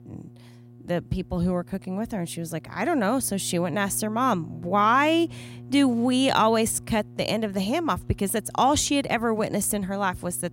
And the people who were cooking with her, and she was like, I don't know. So she went and asked her mom, Why do we always cut the end of the ham off? Because that's all she had ever witnessed in her life was